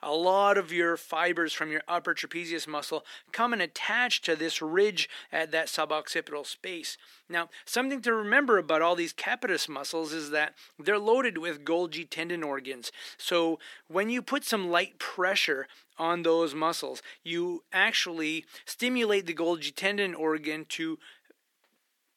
a lot of your fibers from your upper trapezius muscle come and attach to this ridge at that suboccipital space. Now, something to remember about all these capitis muscles is that they're loaded with Golgi tendon organs. So, when you put some light pressure on those muscles, you actually stimulate the Golgi tendon organ to.